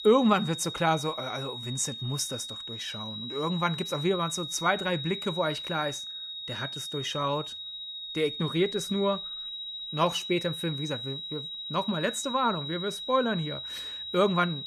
irgendwann wird so klar so also Vincent muss das doch durchschauen und irgendwann gibt's auch waren so zwei drei Blicke wo eigentlich klar ist der hat es durchschaut der ignoriert es nur noch später im Film wie gesagt wir, wir noch mal letzte Warnung wir, wir spoilern hier irgendwann